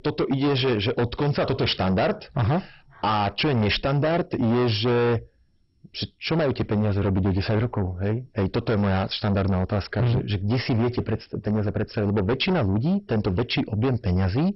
toto ide, že, že od konca, toto je štandard Aha. a čo je neštandard, je, že čo majú tie peniaze robiť o 10 rokov, hej? Hej, toto je moja štandardná otázka, hmm. že, že kde si viete predstav, peniaze predstaviť, lebo väčšina ľudí tento väčší objem peňazí